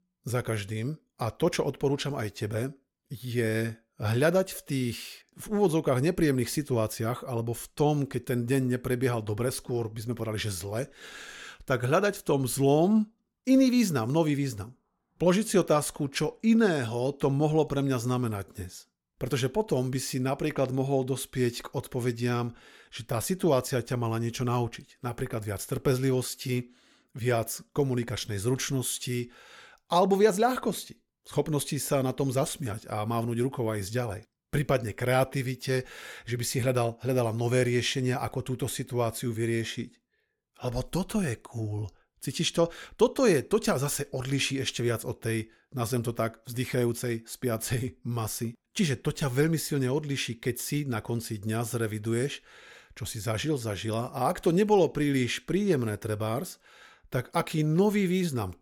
za každým a to, čo odporúčam aj tebe, je Hľadať v tých v úvodzovkách nepríjemných situáciách alebo v tom, keď ten deň neprebiehal dobre skôr, by sme povedali, že zle, tak hľadať v tom zlom iný význam, nový význam. Položiť si otázku, čo iného to mohlo pre mňa znamenať dnes. Pretože potom by si napríklad mohol dospieť k odpovediam, že tá situácia ťa mala niečo naučiť. Napríklad viac trpezlivosti, viac komunikačnej zručnosti alebo viac ľahkosti schopnosti sa na tom zasmiať a mávnuť rukou aj ísť ďalej. Prípadne kreativite, že by si hľadal, hľadala nové riešenia, ako túto situáciu vyriešiť. Alebo toto je cool. Cítiš to? Toto je, to ťa zase odlíši ešte viac od tej, nazvem to tak, vzdychajúcej, spiacej masy. Čiže to ťa veľmi silne odliší, keď si na konci dňa zreviduješ, čo si zažil, zažila. A ak to nebolo príliš príjemné, trebárs, tak aký nový význam,